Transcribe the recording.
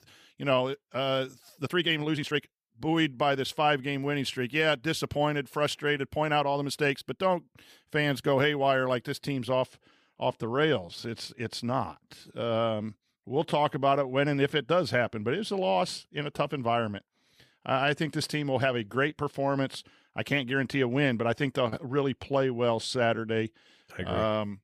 you know uh, the three game losing streak buoyed by this five game winning streak yeah disappointed frustrated point out all the mistakes but don't fans go haywire like this team's off off the rails it's it's not um, we'll talk about it when and if it does happen but it's a loss in a tough environment uh, i think this team will have a great performance i can't guarantee a win but i think they'll really play well saturday I agree. Um,